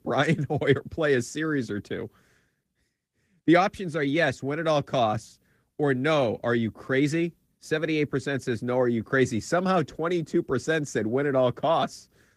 Brian Hoyer play a series or two? The options are yes, win at all costs, or no, are you crazy? 78% says no, are you crazy? Somehow 22% said win at all costs.